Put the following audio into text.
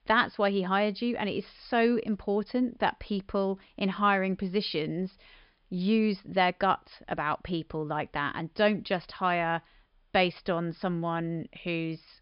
that's why he hired you and it is so important that people in hiring positions use their gut about people like that and don't just hire based on someone who's